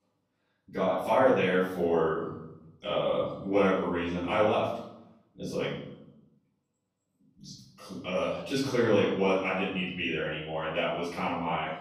got fired there for uh whatever reason i left it's like uh, just clearly it was i didn't need to be there anymore and that was kind of my